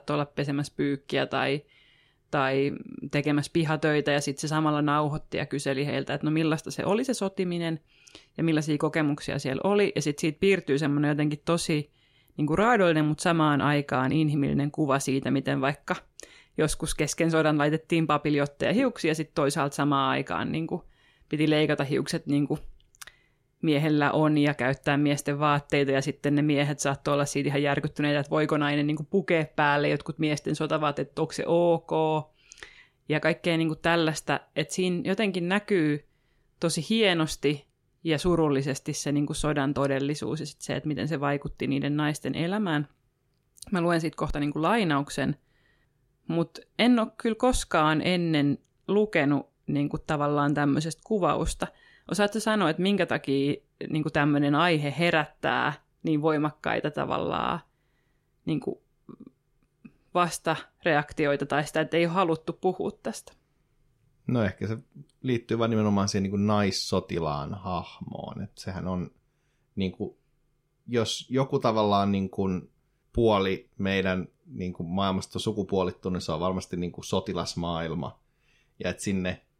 olla pesemässä pyykkiä tai, tai tekemässä pihatöitä ja sitten se samalla nauhoitti ja kyseli heiltä, että no millaista se oli se sotiminen ja millaisia kokemuksia siellä oli. Ja sitten siitä piirtyi semmoinen jotenkin tosi niin kuin raadollinen, mutta samaan aikaan inhimillinen kuva siitä, miten vaikka joskus kesken sodan laitettiin papiljotteja hiuksia, ja sitten toisaalta samaan aikaan niin kuin piti leikata hiukset niin kuin miehellä on ja käyttää miesten vaatteita, ja sitten ne miehet saattoivat olla siitä ihan järkyttyneitä, että voiko nainen niin kuin pukea päälle jotkut miesten sotavaatteet, että onko se ok, ja kaikkea niin kuin tällaista. Et siinä jotenkin näkyy tosi hienosti ja surullisesti se niin kuin sodan todellisuus ja se, että miten se vaikutti niiden naisten elämään. Mä luen siitä kohta niin kuin lainauksen, mutta en ole kyllä koskaan ennen lukenut niin kuin tavallaan tämmöisestä kuvausta. Osaatko sanoa, että minkä takia niin kuin tämmöinen aihe herättää niin voimakkaita tavallaan niin kuin vastareaktioita tai sitä, että ei ole haluttu puhua tästä? No ehkä se liittyy vain nimenomaan siihen niinku naissotilaan hahmoon. Et sehän on, niinku, jos joku tavallaan niinku puoli meidän niinku maailmasta sukupuolittunessa niin on varmasti niinku sotilasmaailma, ja että sinne